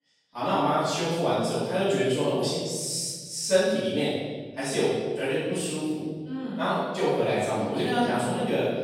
。好，那我妈修复完之后，她就觉得说：“哎，我现在身体里面还是有觉得不舒服。”嗯，然后就回来，知道吗？我就跟他讲说，那个